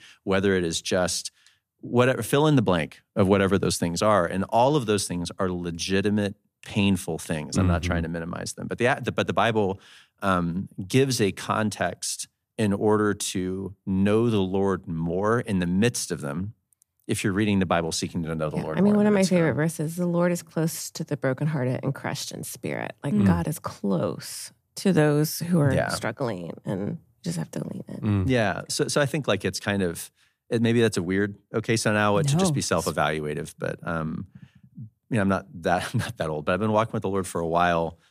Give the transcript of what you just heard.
whether it is just whatever fill in the blank of whatever those things are, and all of those things are legitimate, painful things. I'm mm-hmm. not trying to minimize them, but the but the Bible um, gives a context in order to know the Lord more in the midst of them. If you're reading the Bible, seeking to know the yeah, Lord, I mean, one of my favorite verses: "The Lord is close to the brokenhearted and crushed in spirit." Like mm. God is close to those who are yeah. struggling and just have to lean in. Mm. Yeah, so, so I think like it's kind of, it, maybe that's a weird okay. So now it should no. just be self-evaluative. But um, you know, I'm not that I'm not that old, but I've been walking with the Lord for a while,